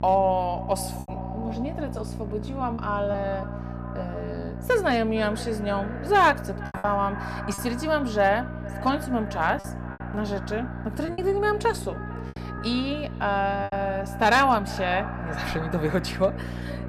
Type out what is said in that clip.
osw- może nie teraz co oswobodziłam, ale yy, zaznajomiłam się z nią, zaakceptowałam i stwierdziłam, że w końcu mam czas na rzeczy, na które nigdy nie miałam czasu. I e, starałam się, nie zawsze mi to wychodziło.